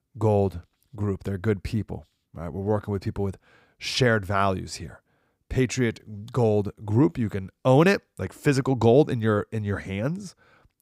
Gold Group. They're good people, right? We're working with people with shared values here. Patriot Gold Group you can own it like physical gold in your in your hands.